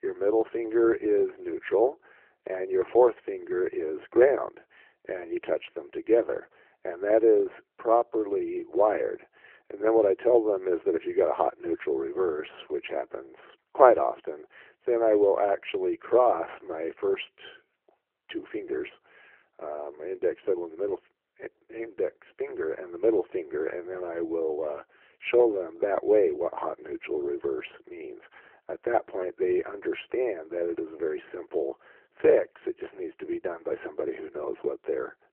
your middle finger is neutral, and your fourth finger is ground. And you touch them together. And that is properly wired. And then what I tell them is that if you've got a hot, neutral, reverse, which happens quite often, then I will actually cross my first two fingers, uh, my index fiddle, and the middle. F- Index finger and the middle finger, and then I will uh, show them that way what hot neutral reverse means. At that point, they understand that it is a very simple fix, it just needs to be done by somebody who knows what they're